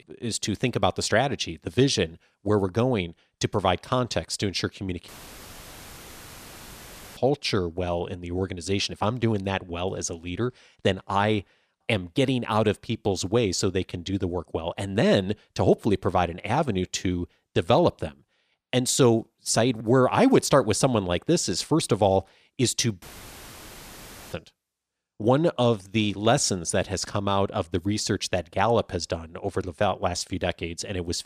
is to think about the strategy, the vision, where we're going, to provide context to ensure communications culture well in the organization. If I'm doing that well as a leader, then I am getting out of people's way so they can do the work well and then to hopefully provide an avenue to develop them. And so side where I would start with someone like this is first of all is to present. One of the lessons that has come out of the research that Gallup has done over the last few decades, and it was